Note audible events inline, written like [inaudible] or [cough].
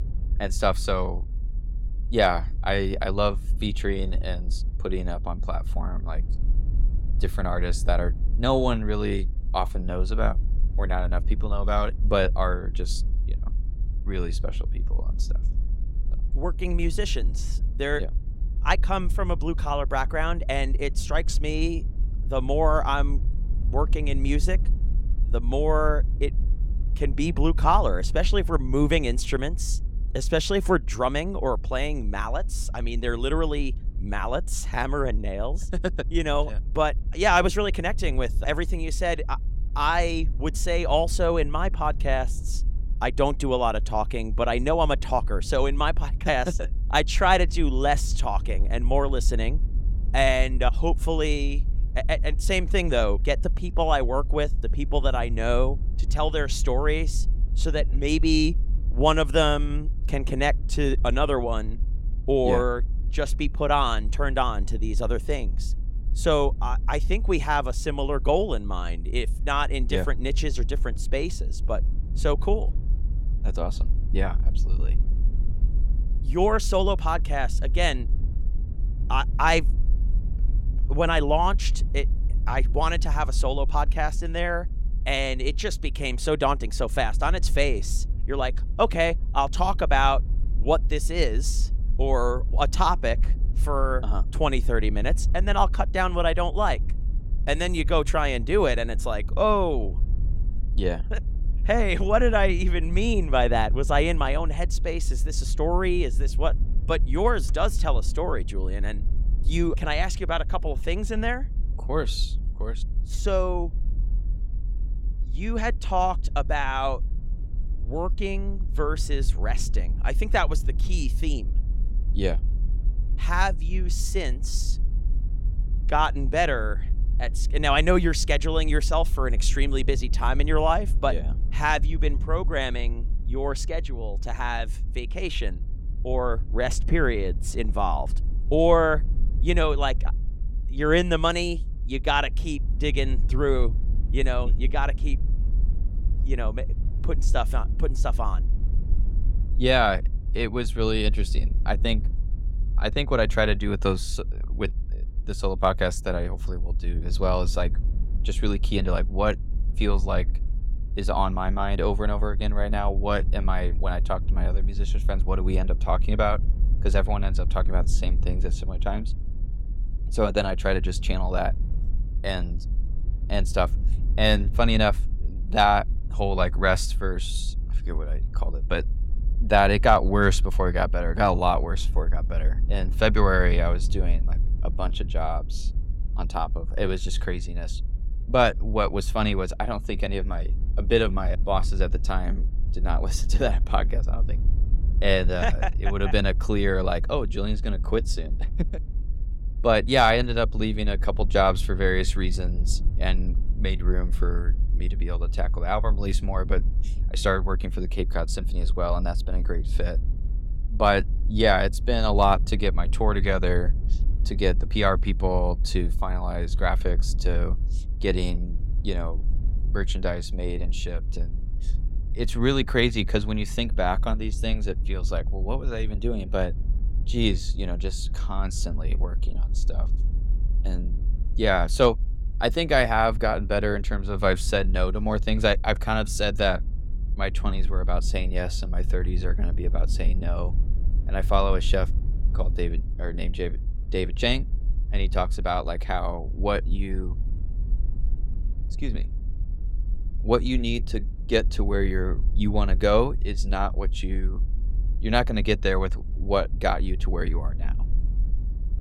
and stuff. So yeah, I, I love featuring and putting up on platform like different artists that are no one really often knows about or not enough people know about but are just, you know, really special people and stuff. So, working musicians. They're, yeah. I come from a blue-collar background and it strikes me the more I'm working in music the more it can be blue collar especially if we're moving instruments especially if we're drumming or playing mallets i mean they're literally mallets hammer and nails you know [laughs] yeah. but yeah i was really connecting with everything you said I-, I would say also in my podcasts i don't do a lot of talking but i know i'm a talker so in my podcast [laughs] i try to do less talking and more listening and uh, hopefully and same thing, though, get the people I work with, the people that I know to tell their stories so that mm-hmm. maybe one of them can connect to another one or yeah. just be put on, turned on to these other things. So I, I think we have a similar goal in mind, if not in different yeah. niches or different spaces, but so cool. That's awesome. Yeah, absolutely. Your solo podcast, again, I, I've, when I launched it, I wanted to have a solo podcast in there, and it just became so daunting so fast. On its face, you're like, okay, I'll talk about what this is or a topic for uh-huh. 20, 30 minutes, and then I'll cut down what I don't like. And then you go try and do it, and it's like, oh, yeah. [laughs] hey, what did I even mean by that? Was I in my own headspace? Is this a story? Is this what? But yours does tell a story, Julian. And you can I ask you about a couple of things in there? Of course, of course. So you had talked about working versus resting. I think that was the key theme. Yeah. Have you since gotten better at Now I know you're scheduling yourself for an extremely busy time in your life, but yeah. have you been programming your schedule to have vacation or rest periods involved? Or you know, like you're in the money. you gotta keep digging through. you know, mm-hmm. you gotta keep you know putting stuff on, putting stuff on, yeah, it was really interesting. I think I think what I try to do with those with the solo podcast that I hopefully will do as well is like just really key into like what feels like is on my mind over and over again right now? What am I when I talk to my other musicians' friends? What do we end up talking about? because everyone ends up talking about the same things at similar times so then i try to just channel that and and stuff and funny enough that whole like rest first i forget what i called it but that it got worse before it got better it got a lot worse before it got better in february i was doing like a bunch of jobs on top of it was just craziness but what was funny was i don't think any of my a bit of my bosses at the time did not listen to that podcast i don't think [laughs] and uh it would have been a clear like oh julian's gonna quit soon [laughs] But yeah, I ended up leaving a couple jobs for various reasons and made room for me to be able to tackle the album release more, but I started working for the Cape Cod Symphony as well and that's been a great fit. But yeah, it's been a lot to get my tour together, to get the PR people to finalize graphics, to getting, you know, merchandise made and shipped and it's really crazy cuz when you think back on these things it feels like, well, what was I even doing? But Geez, you know, just constantly working on stuff, and yeah. So, I think I have gotten better in terms of I've said no to more things. I I've kind of said that my twenties were about saying yes, and my thirties are going to be about saying no. And I follow a chef called David or named David David Chang, and he talks about like how what you, excuse me, what you need to get to where you're, you you want to go is not what you. You're not going to get there with what got you to where you are now.